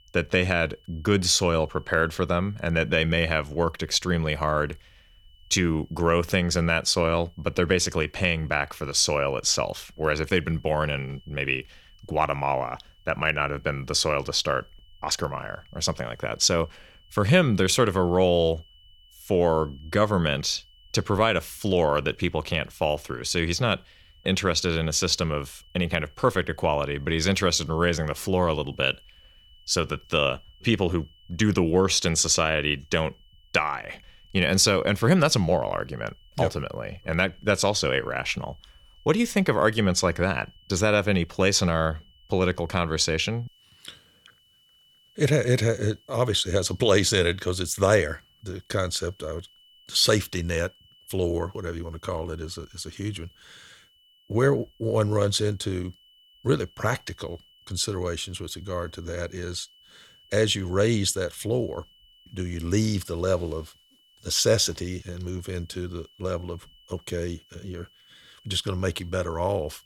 that they had good soil prepared for them and that they may have worked extremely hard to grow things in that soil, but they're basically paying back for the soil itself. Whereas if they'd been born in maybe Guatemala, that might not have been the soil to start Oscar Mayer or something like that. So for him, there's sort of a role for government to provide a floor that people can't fall through. So he's not interested in a system of any kind of perfect equality, but he's interested in raising the floor a little bit so that the people who do the worst in society don't die you know, and so, and for him, that's a moral argument ultimately. Yep. And that that's also irrational. What do you think of arguments like that? Does that have any place in our political conversation? It, ha- it, ha- it obviously has a place in it because it's there. The concept of the safety net floor, whatever you want to call it, is a, is a huge one where one runs into really practical considerations with regard to that is as you raise that floor, do you leave the level of necessity and move into the level of okay you're just going to make you better off